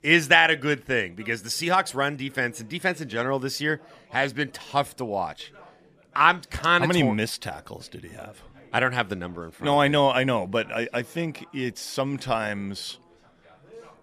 is that a good thing because the seahawks run defense and defense in general this year has been tough to watch i'm kind of how many torn- missed tackles did he have i don't have the number in front no, of me no i know i know but I, I think it's sometimes